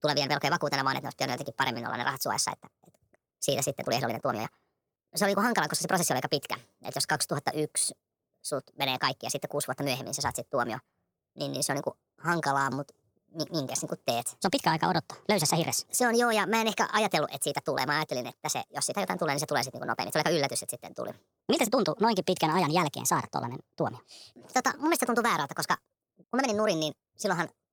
velkojen vakuutena, vaan että ne olisi pitänyt jotenkin paremmin olla ne rahat suojassa, että, että siitä sitten tuli ehdollinen tuomio. Ja se oli niin hankala, koska se prosessi oli aika pitkä. Että jos 2001 sut menee kaikki ja sitten kuusi vuotta myöhemmin sä saat siitä tuomio, niin, niin se on niin hankalaa, mutta minkäs niin teet. Se on pitkä aika odottaa, löysässä hirressä. Se on joo, ja mä en ehkä ajatellut, että siitä tulee. Mä ajattelin, että se, jos siitä jotain tulee, niin se tulee sitten niin nopeammin. Se oli aika yllätys, että sitten tuli. Ja miltä se tuntui noinkin pitkän ajan jälkeen saada tuollainen tuomio? Tota, mun mielestä se tuntui väärältä, koska kun mä menin nurin, niin silloinhan,